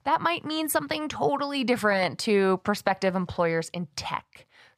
that might mean something totally different to prospective employers in tech.